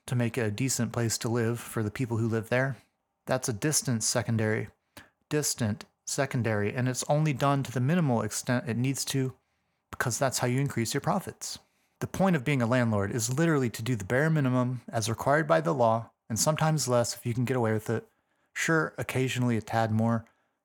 to make it a decent place to live for the people who live there. That's a distance secondary. Distant, secondary, and it's only done to the minimal extent it needs to because that's how you increase your profits. The point of being a landlord is literally to do the bare minimum as required by the law and sometimes less if you can get away with it. Sure, occasionally a tad more